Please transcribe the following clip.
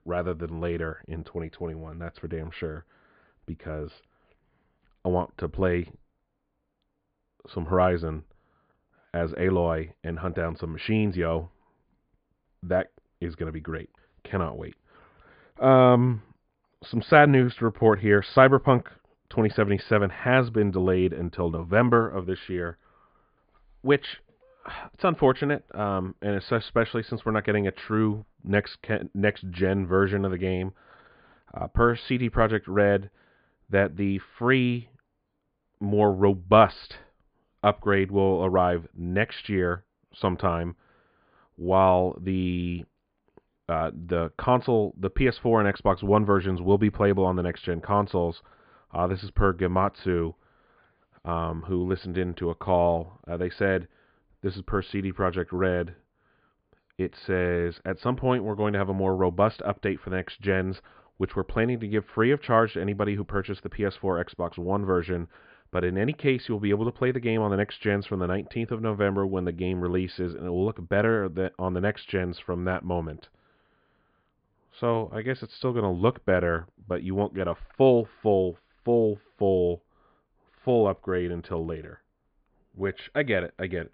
rather than later in 2021. That's for damn sure, because I want to play some Horizon as Aloy and hunt down some machines yo that is going to be great cannot wait um some sad news to report here cyberpunk 2077 has been delayed until november of this year which it's unfortunate um and especially since we're not getting a true next gen, next gen version of the game uh, per cd project red that the free more robust upgrade will arrive next year sometime while the uh, the console the ps4 and xbox one versions will be playable on the next gen consoles uh, this is per gematsu um, who listened in to a call uh, they said this is per cd project red it says at some point we're going to have a more robust update for the next gens which we're planning to give free of charge to anybody who purchased the ps4 xbox one version but in any case, you will be able to play the game on the next gens from the nineteenth of November when the game releases, and it will look better on the next gens from that moment. So I guess it's still going to look better, but you won't get a full, full, full, full, full upgrade until later. Which I get it, I get it.